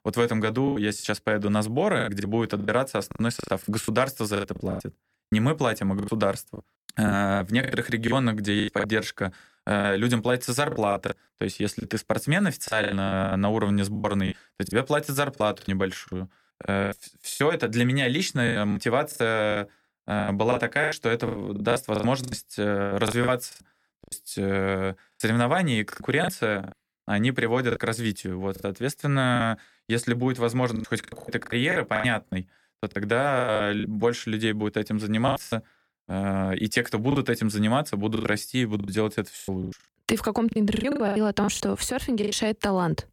вот в этом году я сейчас поеду на сборы, где будет отбираться основной состав, и государство за это платит не мы платим, а государство. В некоторых регионах, где есть поддержка, людям платится зарплата. То есть если ты спортсмен официально на уровне сборной, то тебе платят зарплату небольшую. Все это для меня лично мотивация была такая, что это даст возможность развиваться. То есть соревнования и конкуренция, они приводят к развитию. Вот, соответственно, если будет возможность хоть какой-то карьеры понятной, то тогда больше людей будет этим заниматься, и те, кто будут этим заниматься, будут расти и будут делать это все лучше. Ты в каком-то интервью говорил о том, что в серфинге решает талант.